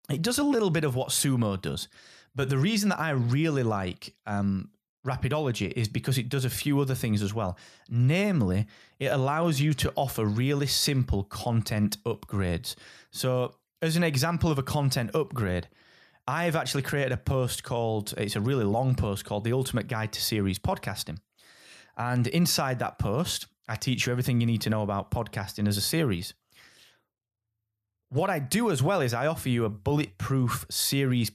it does a little bit of what sumo does but the reason that i really like um, Rapidology is because it does a few other things as well. Namely, it allows you to offer really simple content upgrades. So, as an example of a content upgrade, I've actually created a post called, it's a really long post called The Ultimate Guide to Series Podcasting. And inside that post, I teach you everything you need to know about podcasting as a series. What I do as well is I offer you a bulletproof series